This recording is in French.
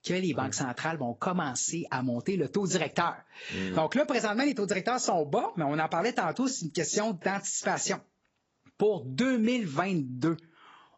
que les banques mmh. centrales vont commencer à monter le taux directeur. Mmh. Donc là, présentement, les taux directeurs sont bas, mais on en parlait tantôt, c'est une question d'anticipation. Pour 2022,